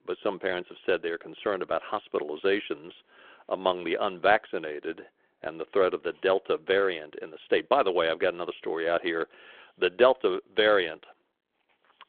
but some parents have said they are concerned about hospitalizations among the unvaccinated and the threat of the Delta variant in the state. By the way, I've got another story out here. The Delta variant.